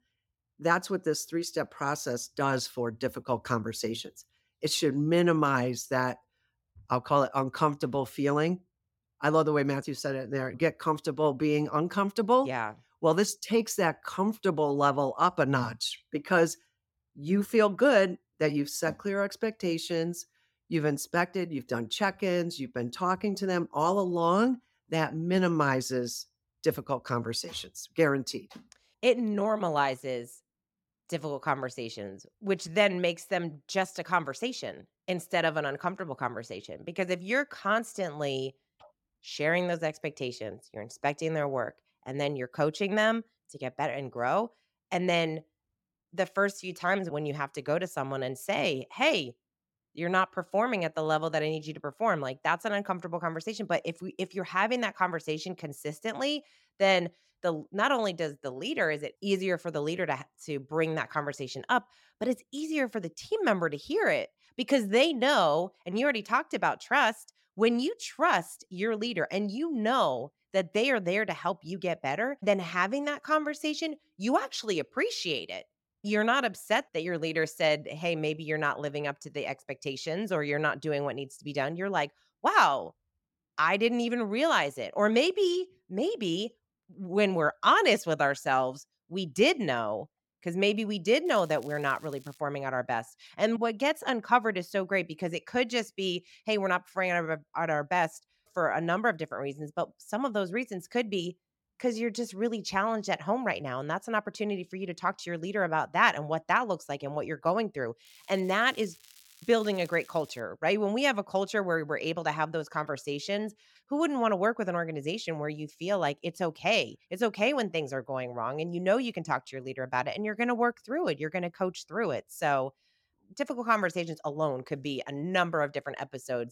That's what this three step process does for difficult conversations. It should minimize that, I'll call it uncomfortable feeling. I love the way Matthew said it there. Get comfortable being uncomfortable. Yeah. Well, this takes that comfortable level up a notch because you feel good that you've set clear expectations, you've inspected, you've done check ins, you've been talking to them all along. That minimizes difficult conversations, guaranteed. It normalizes difficult conversations, which then makes them just a conversation instead of an uncomfortable conversation. Because if you're constantly Sharing those expectations, you're inspecting their work, and then you're coaching them to get better and grow. And then the first few times when you have to go to someone and say, Hey, you're not performing at the level that I need you to perform, like that's an uncomfortable conversation. But if we if you're having that conversation consistently, then the not only does the leader is it easier for the leader to, to bring that conversation up, but it's easier for the team member to hear it because they know, and you already talked about trust. When you trust your leader and you know that they are there to help you get better, then having that conversation, you actually appreciate it. You're not upset that your leader said, hey, maybe you're not living up to the expectations or you're not doing what needs to be done. You're like, wow, I didn't even realize it. Or maybe, maybe when we're honest with ourselves, we did know. Because maybe we did know that we're not really performing at our best. And what gets uncovered is so great because it could just be, hey, we're not performing at our, at our best for a number of different reasons. But some of those reasons could be because you're just really challenged at home right now. And that's an opportunity for you to talk to your leader about that and what that looks like and what you're going through. And that is building a great culture, right? When we have a culture where we're able to have those conversations, who wouldn't want to work with an organization where you feel like it's okay. It's okay when things are going wrong and you know you can talk to your leader about it and you're going to work through it, you're going to coach through it. So difficult conversations alone could be a number of different